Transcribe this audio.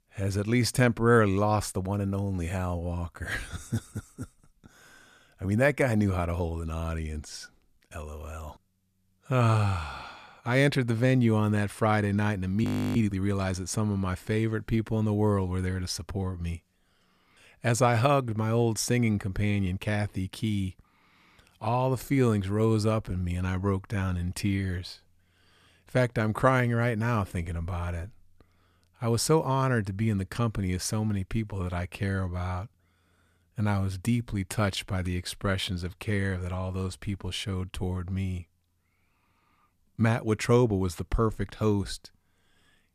has at least temporarily lost the one and only Hal Walker. I mean that guy knew how to hold an audience. LOL. I entered the venue on that Friday night and immediately realized that some of my favorite people in the world were there to support me. As I hugged my old singing companion Kathy Key, all the feelings rose up in me and I broke down in tears. In fact, I'm crying right now thinking about it. I was so honored to be in the company of so many people that I care about, and I was deeply touched by the expressions of care that all those people showed toward me. Matt Watroba was the perfect host.